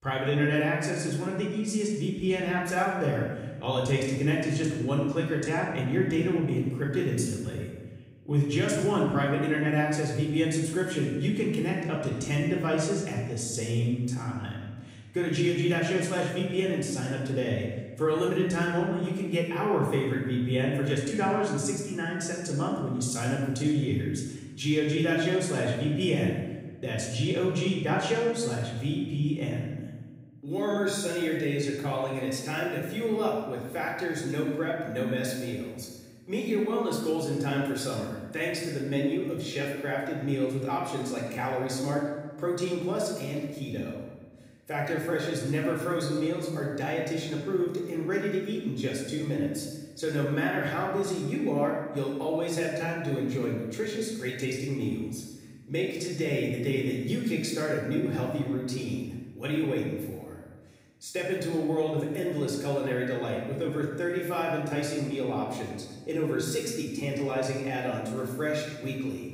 private internet access is one of the easiest VPN apps out there. All it takes to connect is just one click or tap, and your data will be encrypted instantly. With just one private internet access VPN subscription, you can connect up to 10 devices at the same time. Go to gog.show slash VPN and sign up today. For a limited time only, you can get our favorite VPN for just $2.69 a month when you sign up for two years. gog.show slash VPN. That's show slash VPN. Warmer, sunnier days are calling, and it's time to fuel up with Factors No Prep, No Mess Meals. Meet your wellness goals in time for summer. Thanks to the menu of chef-crafted meals with options like calorie smart, protein plus and keto. Factor Fresh's never frozen meals are dietitian approved and ready to eat in just 2 minutes. So no matter how busy you are, you'll always have time to enjoy nutritious, great-tasting meals. Make today the day that you kickstart a new healthy routine. What are you waiting for? Step into a world of endless culinary delight with over 35 enticing meal options and over 60 tantalizing add ons refreshed weekly.